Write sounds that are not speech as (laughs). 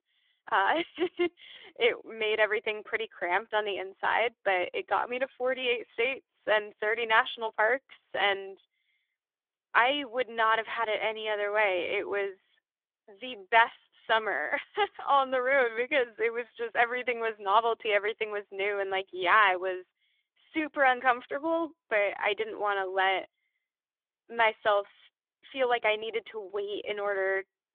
uh, (laughs) it made everything pretty cramped on the inside but it got me to 48 states and 30 national parks and I would not have had it any other way it was. The best summer on the road because it was just everything was novelty, everything was new, and like, yeah, I was super uncomfortable, but I didn't want to let myself feel like I needed to wait in order